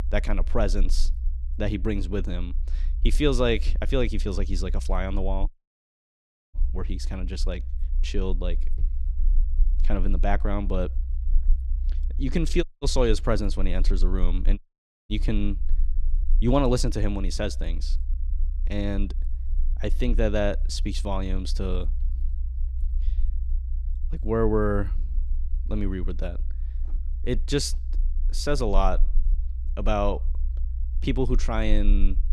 that kind of presence that he brings with him he feels like i feel like he feels like he's like a fly on the wall where he's kind of just like chilled like kind of in the background but you can feel soyas presence when he enters a room and you can you want to listen to him when he says things and I think that that speaks volumes to like where we're. Let me reword that. It just says a lot about people who try and